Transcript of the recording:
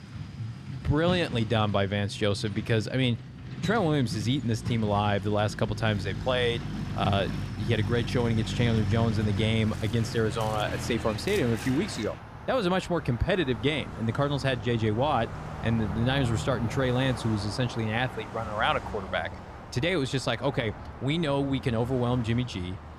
brilliantly done by Vance Joseph because I mean Trent Williams has eaten this team alive the last couple times they played uh, he had a great showing against Chandler Jones in the game against Arizona at State Farm Stadium a few weeks ago that was a much more competitive game and the Cardinals had JJ Watt and the, the niners were starting trey lance who was essentially an athlete running around a quarterback today it was just like okay we know we can overwhelm jimmy g